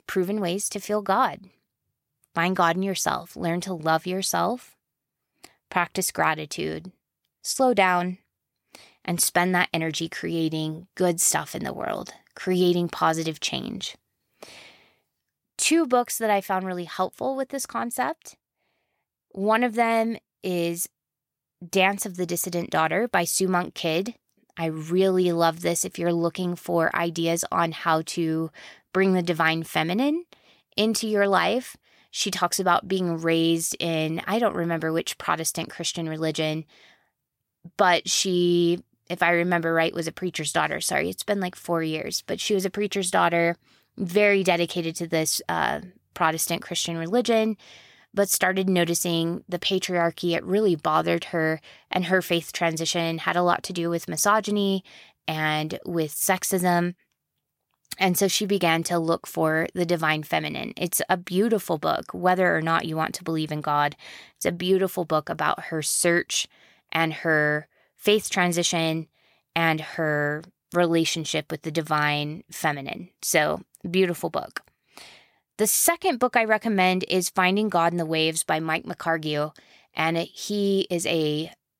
proven ways to feel God. Find God in yourself, learn to love yourself. Practice gratitude, slow down, and spend that energy creating good stuff in the world, creating positive change. Two books that I found really helpful with this concept one of them is Dance of the Dissident Daughter by Sue Monk Kidd. I really love this if you're looking for ideas on how to bring the divine feminine into your life. She talks about being raised in, I don't remember which Protestant Christian religion, but she, if I remember right, was a preacher's daughter. Sorry, it's been like four years, but she was a preacher's daughter, very dedicated to this uh, Protestant Christian religion, but started noticing the patriarchy. It really bothered her, and her faith transition had a lot to do with misogyny and with sexism. And so she began to look for the divine feminine. It's a beautiful book, whether or not you want to believe in God. It's a beautiful book about her search and her faith transition and her relationship with the divine feminine. So, beautiful book. The second book I recommend is Finding God in the Waves by Mike McCargue. and he is a